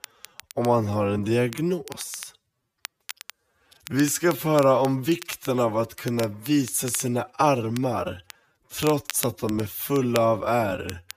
om man har en diagnos. Vi ska få höra om vikten av att kunna visa sina armar trots att de är fulla av ärr